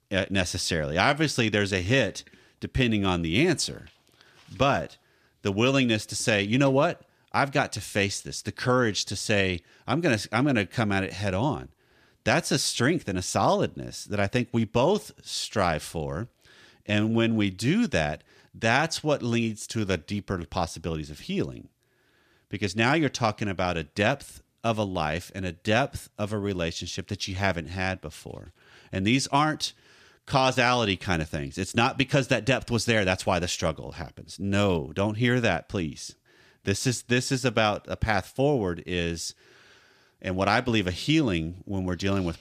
necessarily obviously there's a hit depending on the answer but the willingness to say you know what i've got to face this the courage to say i'm gonna, I'm gonna come at it head on that's a strength and a solidness that I think we both strive for and when we do that that's what leads to the deeper possibilities of healing because now you're talking about a depth of a life and a depth of a relationship that you haven't had before and these aren't causality kind of things it's not because that depth was there that's why the struggle happens no don't hear that please this is this is about a path forward is and what I believe a healing when we're dealing with